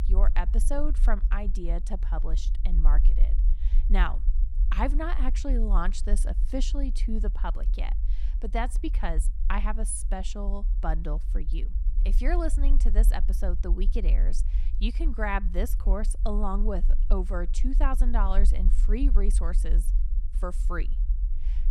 your episode from idea to published and marketed. Now, I've not actually launched this officially to the public yet, but that's because I have a special bundle for you. If you're listening to this episode, The Week It Airs, you can grab this course along with over $2,000 in free resources for free.